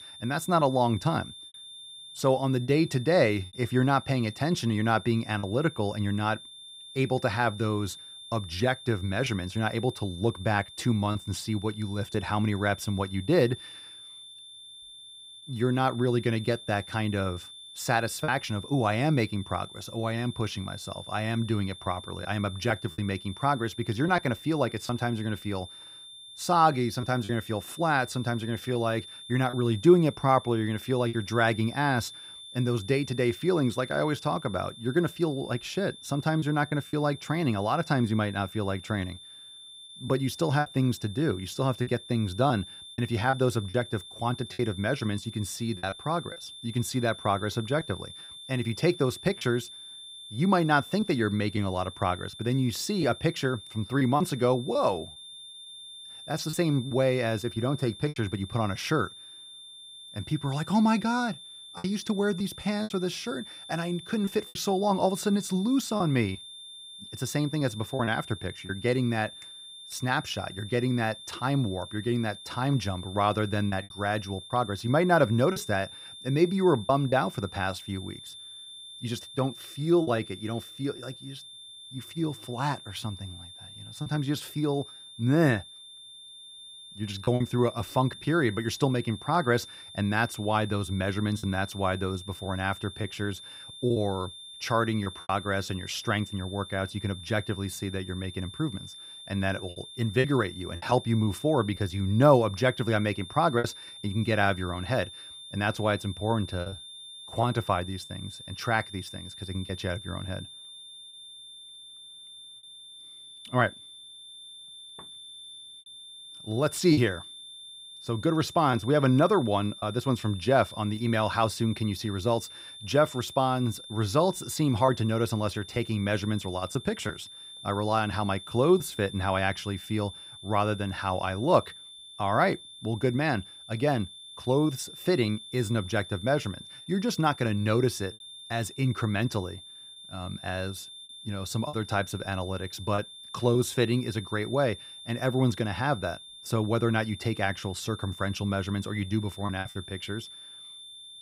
and that's not a long time so, on the day to day, if you're not paying attention and you're not being analytical and you're not able to have those objective measurements, you're not able to look back two months and see what you lifted, how many reps, and what you did, you're not really going to get that kind of satisfaction of, oh, I am making progress. Oh, I am pushing myself. I am doing it properly. I am objectively making progress because you're not going to feel like it. Sometimes you're going to feel. Soggy. Sometimes you're going to feel flat. Sometimes you're going to feel like you're not really doing it properly. You're going to feel like you're dragging ass. And those day to day feelings, like I always talk about, you're going to feel like shit. Sometimes you're not going to feel like training. A lot of times you might not feel like training, but you still have things to do. You still have to get things done. And if you have those objective quantitative measurements, you can see that progress. You can see that progress objectively. And if you take those pictures, you might not think that you're making a lot of progress, but then you see a picture from three months ago. Whoa. That's the same way as if you don't take pictures, but you put on a shirt. And people are like, oh my God, I used to wear these pants or this shirt and I couldn't fit for so long. All of a sudden it's loose on me. It's the same thing as a before and after picture. You're getting that snapshot. You're getting that time warp. You're getting that time jump rather than that gradual progress. You might not have noticed that. And maybe you were bummed out for the past few weeks. You just don't feel like it. You don't feel like you just, you feel flat or something like that. You know, sometimes you just feel meh. You're just going through a funk period, but you're still making progress. And that's why those measurements and that's why those before and after pictures or charting your progress and your strength and your workouts, you can objectively see that you're making improvements and that it will invigorate you and help you move forward because you know objectively I'm making progress and you can get out of your own head. And that's why it's important to quantify these things and track these things because it can get you out of your own head. All right let's see here so good response we have another one uh, this one's from jeff on the email how soon can you see results jeff responds results seem hard to notice unless you're taking measurements or lots of pictures i rely on how my clothes fit and how i actually feel rather than how i look all right well good man again clothes fitting is an objective measurement you're just not going to notice it as incrementally um, as you know some other types of analytics but clothes fitting is a great way and everyone's going to have that so whether or not you take actual circumferential measurements or you do before and after pictures